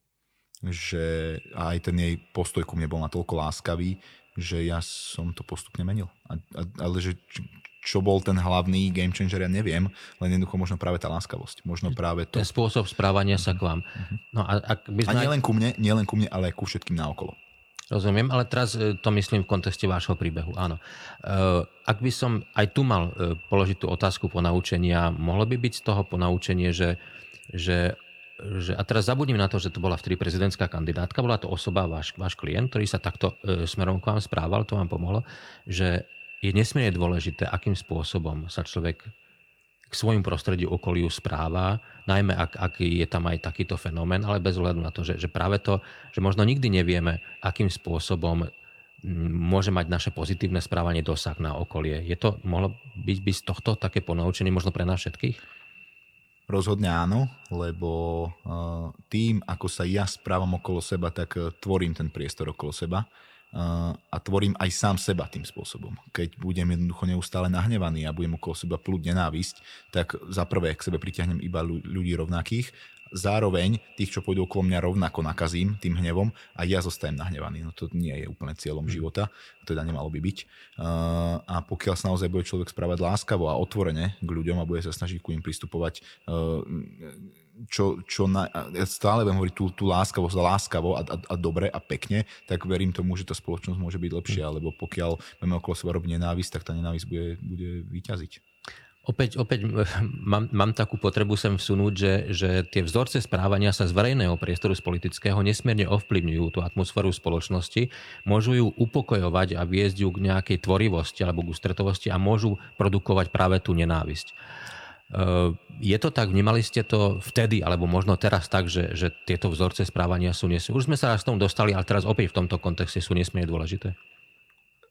že aj ten jej postoj ku mne bol natoľko láskavý, že ja som to postupne menil, a, a, ale že... Či, čo bol ten hlavný game changer, ja neviem, len jednoducho možno práve tá láskavosť. Možno práve to. Ten spôsob správania sa k vám. Mm-hmm. No a ak by sme... nielen, ku mne, nielen mne, ale aj ku všetkým naokolo. Rozumiem, ale teraz to myslím v kontexte vášho príbehu, áno. Ak by som aj tu mal položiť tú otázku po naučenia, mohlo by byť z toho po naučenie, že, že, že, a teraz zabudím na to, že to bola vtedy prezidentská kandidátka, bola to osoba, váš, váš klient, ktorý sa takto smerom k vám správal, to vám pomohlo, že je nesmierne dôležité, akým spôsobom sa človek k svojim prostrediu okoliu správa, najmä aký ak je tam aj takýto fenomén, ale bez ohľadu na to, že, že, práve to, že možno nikdy nevieme, akým spôsobom môže mať naše pozitívne správanie dosah na okolie. Je to, mohlo byť by z tohto také ponaučenie možno pre nás všetkých? Rozhodne áno, lebo tým, ako sa ja správam okolo seba, tak tvorím ten priestor okolo seba a tvorím aj sám seba tým spôsobom. Keď budem jednoducho neustále nahnevaný a budem okolo seba plúť nenávisť, tak za prvé k sebe pritiahnem iba ľudí rovnakých, zároveň tých, čo pôjdu okolo mňa rovnako nakazím tým hnevom a ja zostajem nahnevaný. No to nie je úplne cieľom života, to teda nemalo by byť. A pokiaľ sa naozaj bude človek správať láskavo a otvorene k ľuďom a bude sa snažiť ku im pristupovať čo uh, stále viem hovoriť tú láskavosť za láskavo a dobre a pekne, tak verím tomu, že tá spoločnosť môže byť lepšia, lebo pokiaľ máme okolo seba robiť nenávisť, tak tá nenávisť bude vyťaziť. Opäť mám takú potrebu sem vsunúť, že tie vzorce správania sa z verejného priestoru, z politického, nesmierne ovplyvňujú tú atmosféru spoločnosti, môžu ju upokojovať a viesť ju k nejakej tvorivosti alebo k ústretovosti a môžu produkovať práve tú nenávisť. Je to tak, vnímali ste to vtedy, alebo možno teraz tak, že, že tieto vzorce správania sú nesmierne. Už sme sa s tom dostali, ale teraz opäť v tomto kontexte sú nesmierne dôležité